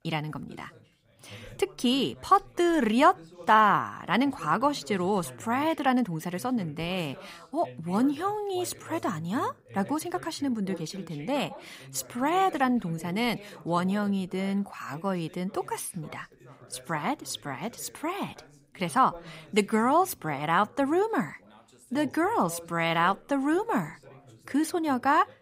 겁니다. 특히, 퍼뜨렸다 라는 과거 시제로 spread라는 동사를 썼는데, 어, 원형이 spread 아니야? 라고 생각하시는 분들 계실 텐데, spread라는 동사는 원형이든 과거이든 똑같습니다. spread, spread, spread. 그래서, the girl spread out the rumor. the girl spread out the rumor. 그 소녀가